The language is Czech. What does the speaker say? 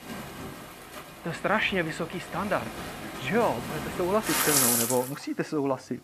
To je strašně vysoký standard. Že jo, budete souhlasit se mnou, nebo musíte souhlasit.